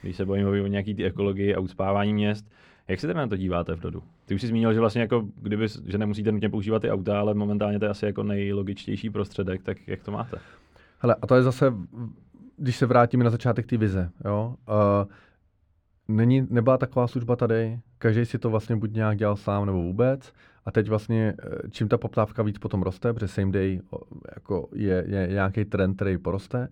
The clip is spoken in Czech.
se bojíme o nějaký ty ekologii a uspávání měst, jak se tedy na to díváte v dodu? Ty už jsi zmínil, že vlastně jako kdyby, že nemusíte nutně používat ty auta, ale momentálně to je asi jako nejlogičtější prostředek, tak jak to máte? Hele, a to je zase když se vrátíme na začátek té vize, jo? Není, nebyla taková služba tady, každý si to vlastně buď nějak dělal sám nebo vůbec, a teď vlastně čím ta poptávka víc potom roste, protože same day jako je, je nějaký trend, který poroste,